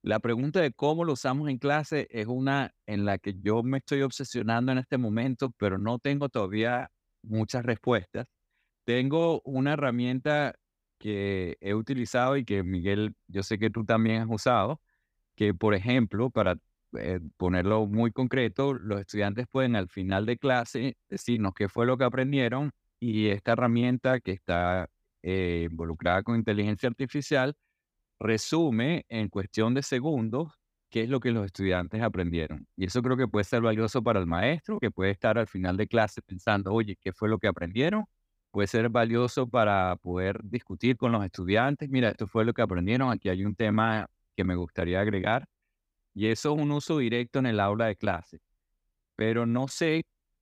La pregunta de cómo lo usamos en clase es una en la que yo me estoy obsesionando en este momento, pero no tengo todavía muchas respuestas. Tengo una herramienta que he utilizado y que Miguel, yo sé que tú también has usado, que por ejemplo, para eh, ponerlo muy concreto, los estudiantes pueden al final de clase decirnos qué fue lo que aprendieron y esta herramienta que está eh, involucrada con inteligencia artificial resume en cuestión de segundos qué es lo que los estudiantes aprendieron. Y eso creo que puede ser valioso para el maestro, que puede estar al final de clase pensando, oye, ¿qué fue lo que aprendieron? puede ser valioso para poder discutir con los estudiantes. Mira, esto fue lo que aprendieron. Aquí hay un tema que me gustaría agregar y eso es un uso directo en el aula de clase. Pero no sé